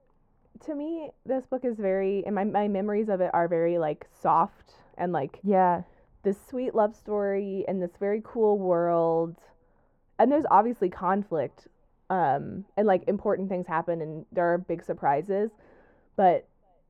to me this book is very and my my memories of it are very like soft and like yeah this sweet love story and this very cool world and there's obviously conflict um and like important things happen and there are big surprises but